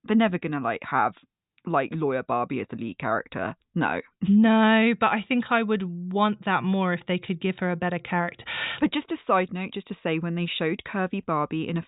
they're never gonna like have like lawyer Barbie as the lead character. No, no. But I think I would want that more if they could give her a better character. But just a side note, just to say, when they showed curvy Barbie in a